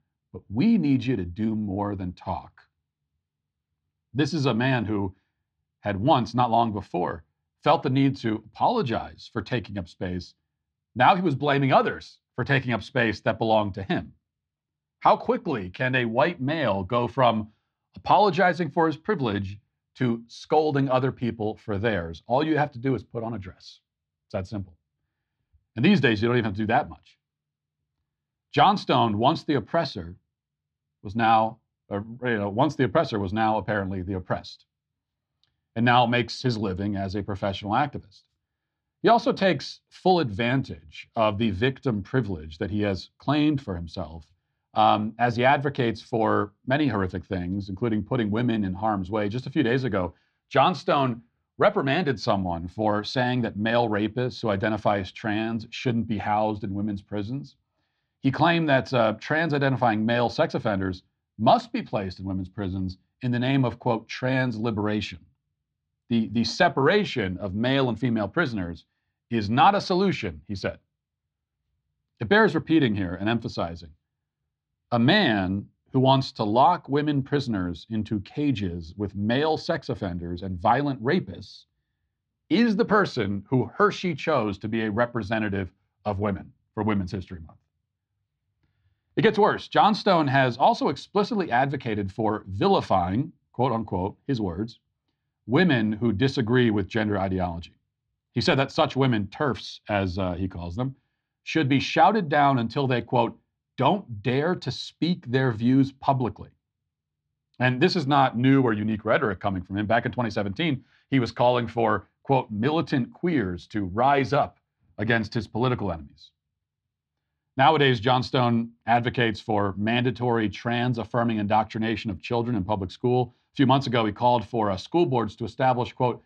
but we need you to do more than talk this is a man who had once not long before felt the need to apologize for taking up space, now he was blaming others for taking up space that belonged to him. How quickly can a white male go from apologizing for his privilege to scolding other people for theirs? All you have to do is put on a dress. It's that simple. And these days, you don't even have to do that much. John Stone, once the oppressor, was now, or, you know once the oppressor was now apparently the oppressed and now makes his living as a professional activist. he also takes full advantage of the victim privilege that he has claimed for himself um, as he advocates for many horrific things, including putting women in harm's way just a few days ago. johnstone reprimanded someone for saying that male rapists who identify as trans shouldn't be housed in women's prisons. he claimed that uh, trans-identifying male sex offenders must be placed in women's prisons in the name of quote, trans-liberation. The, the separation of male and female prisoners is not a solution, he said. It bears repeating here and emphasizing. A man who wants to lock women prisoners into cages with male sex offenders and violent rapists is the person who Hershey chose to be a representative of women for Women's History Month. It gets worse. John Stone has also explicitly advocated for vilifying, quote unquote, his words women who disagree with gender ideology. He said that such women turfs as uh, he calls them should be shouted down until they quote don't dare to speak their views publicly. And this is not new or unique rhetoric coming from him. Back in 2017, he was calling for quote militant queers to rise up against his political enemies nowadays johnstone advocates for mandatory trans-affirming indoctrination of children in public school a few months ago he called for uh, school boards to establish quote